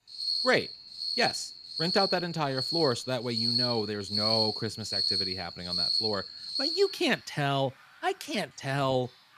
Great. Yes. Rent out that entire floor. So that way you know there's no Christmas activity happening on that floor. But you can't tell, I can't tell,